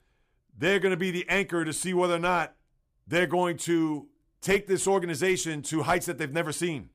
they're going to be the anchor to see whether or not they're going to take this organization to heights that they've never seen.